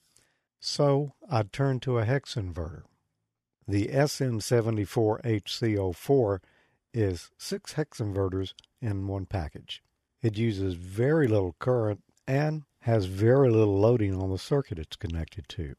So I turned to a hex inverter. The SM74HC04 is six hex inverters in one package. It uses very little current and has very little loading on the circuit it's connected to